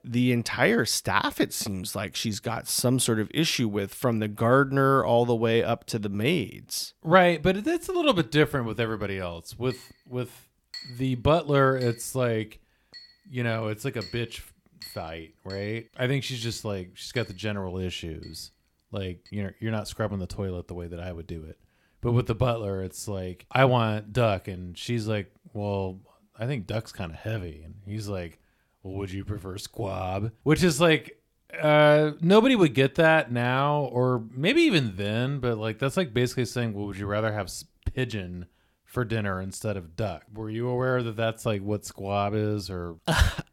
the entire staff it seems like she's got some sort of issue with from the gardener all the way up to the maids. Right, but it's a little bit different with everybody else. With with the butler it's like you know, it's like a bitch fight, right? I think she's just like she's got the general issues. Like you know, you're not scrubbing the toilet the way that I would do it, but with the butler, it's like I want duck, and she's like, "Well, I think ducks kind of heavy," and he's like, "Well, would you prefer squab?" Which is like, uh, nobody would get that now, or maybe even then, but like that's like basically saying, "Well, would you rather have pigeon for dinner instead of duck?" Were you aware that that's like what squab is, or?